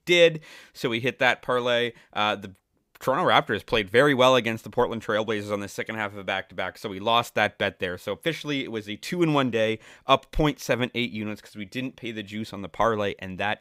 did. So we hit that parlay. Uh, the Toronto Raptors played very well against the Portland Trailblazers on the second half of a back-to-back, so we lost that bet there. So officially, it was a two-in-one day, up 0.78 units because we didn't pay the juice on the parlay, and that